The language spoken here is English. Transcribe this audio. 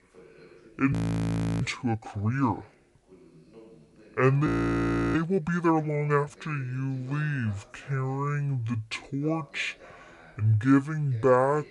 into a career. And they will be there long after you leave, carrying the torch and giving